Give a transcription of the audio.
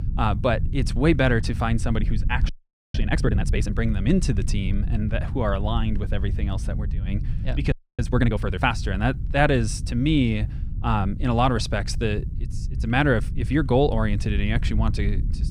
uh, but it's way better to find somebody who's actually right. an expert in that space and bring them into the team, and that, who are aligned with everything else that we're doing, yeah. because we're gonna go further faster. And that that is to me. Um, in a lot of respects that it's it's a matter of if you're goal-oriented and you actually want to, to